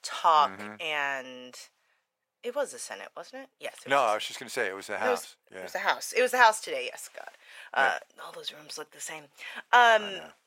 talk mm-hmm. and it was the Senate, wasn't it? Yes. It was. No, I was just going to say it was the House. It was, yeah. it was the House. It was the House today. Yes, God. Uh, right. All those rooms look the same. Um,